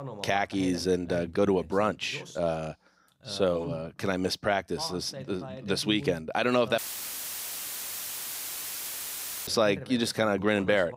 khakis and uh, go to a brunch. Uh, so uh, can I miss practice this th- this weekend? I don't know if that almost like you just kind of grin and bear it